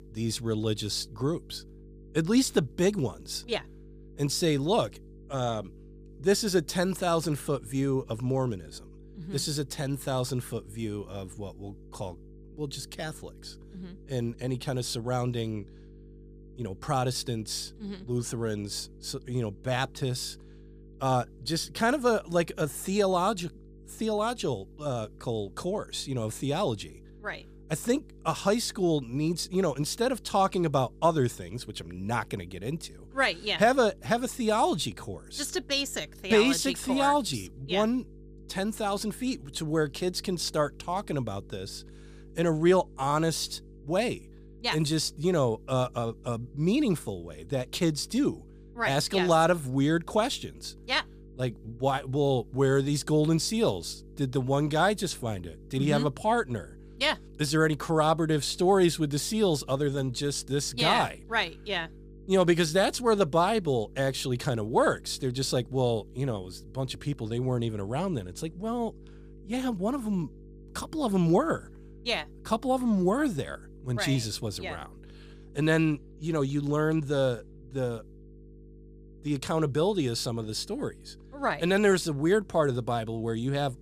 these religious groups, at least the big ones. Yeah. And say, look, um, this is a 10,000 foot view of Mormonism. Mm -hmm. This is a 10,000 foot view of what we'll call, well, just Catholics Mm -hmm. and any kind of surrounding, you know, Protestants, Mm -hmm. Lutherans, you know, Baptists. Uh, just kind of a like a theologic, theological theological uh, course, you know, of theology. Right. I think a high school needs, you know, instead of talking about other things, which I'm not going to get into. Right. Yeah. Have a have a theology course. Just a basic theology. Basic course. theology. Yeah. 10,000 feet to where kids can start talking about this in a real honest way. Yeah. And just you know a, a, a meaningful way that kids do. Right. Ask yeah. a lot of weird questions. Yeah. Like, why well, where are these golden seals? Did the one guy just find it? Did mm-hmm. he have a partner? Yeah. Is there any corroborative stories with the seals other than just this yeah. guy? Right. Yeah. You know, because that's where the Bible actually kind of works. They're just like, well, you know, it was a bunch of people. They weren't even around then. It's like, well, yeah, one of them a couple of them were. Yeah. A couple of them were there when right. Jesus was yeah. around. And then, you know, you learn the the the accountability of some of the stories. Right. And then there's the weird part of the Bible where you have